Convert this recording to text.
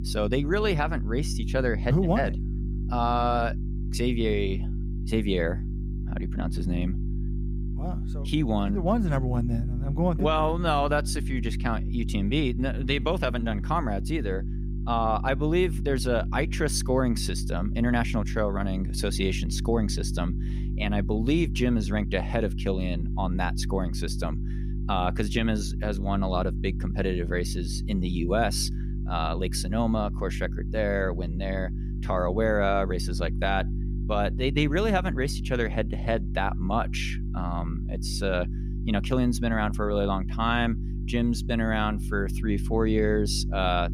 So they really haven't raced each other head Who to head. It? Uh, Xavier Xavier, how do you pronounce his name? Wow, so he won. The one's the number one, then. I'm going. Through well, that. no, that's if you just count UTMB. No, they both haven't done comrades either. Uh, I believe there's a Itra scoring system, International Trail Running Association scoring system, and I believe Jim is ranked ahead of Killian on that scoring system because uh, Jim has has won a lot of big competitive races in the U.S. Uh, Lake Sonoma, course record there, win there, Tarawera, races like that. But they they really haven't raced each other head to head that much. Um, it's, uh, you know, Killian's been around for a really long time. Jim's been around for three, four years.